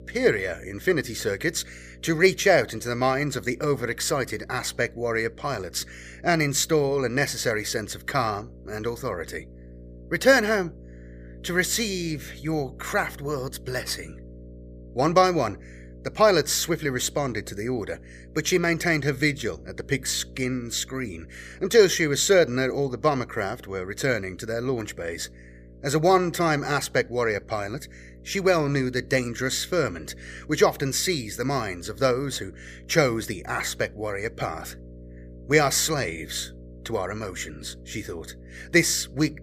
infinity circuits to reach out into the minds of the overexcited Aspect Warrior pilots and install a necessary sense of calm and authority. Return home to receive your craft world's blessing. One by one, the pilots swiftly responded to the order. But she maintained her vigil at the pigskin screen until she was certain that all the bomber craft were returning to their launch bays. As a one time Aspect Warrior pilot, she well knew the dangerous ferment which often seized the minds of those who chose the Aspect Warrior path. We are slaves to our emotions, she thought. This